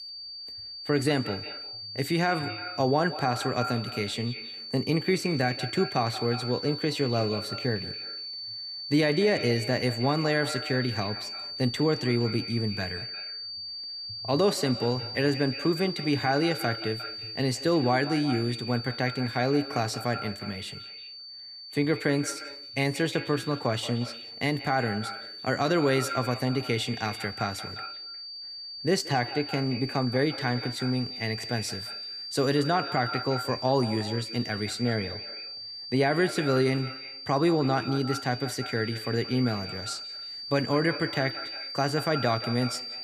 For example, if you have a one password authentication, then increasing that to two passwords will increase your level of security. The idea is that if one layer of security helps, then two or three will be even better. Although simple, it has been proven to be highly effective and is still widely used when protecting highly classified information. Fingerprints, answers to personal questions, and patterns are other ways of authentication after a password. This tactic can become very time consuming and expensive. So, it is not practical for all users in every scenario. The average civilian probably will not need this type of security for their email address, but in order to protect classified documents